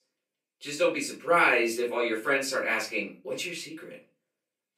just don't be surprised if all your friends start asking what's your secret